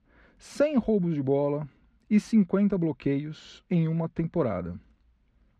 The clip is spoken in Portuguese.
100 roubos de bola e 50 bloqueios em uma temporada.